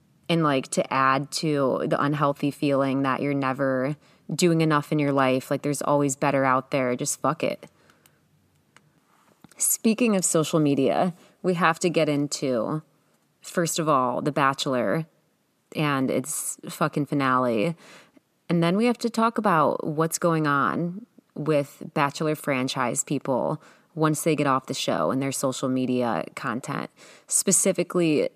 and like to add to the unhealthy feeling that you're never doing enough in your life, like there's always better out there, just fuck it. Speaking of social media, we have to get into, first of all, The Bachelor and its fucking finale. And then we have to talk about what's going on with Bachelor franchise people once they get off the show and their social media content, specifically